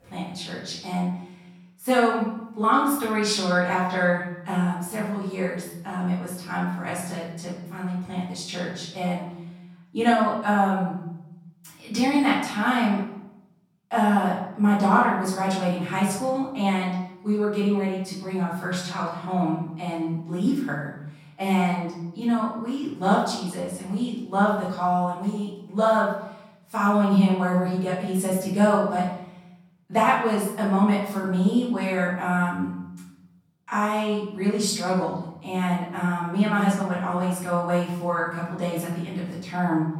plant a church and so long story short after um, several years um, it was time for us to to finally plant this church and you know um, during that time uh, my daughter was graduating high school and we were getting ready to bring our first child home and leave her and. You know, we love Jesus and we love the call and we love following him wherever he, get, he says to go. But that was a moment for me where um, I really struggled. And um, me and my husband would always go away for a couple days at the end of the term.